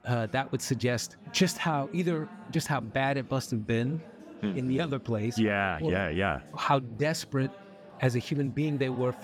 that would suggest just how either just how bad it must have been mm-hmm. in the other place yeah yeah yeah how desperate As a human being, they were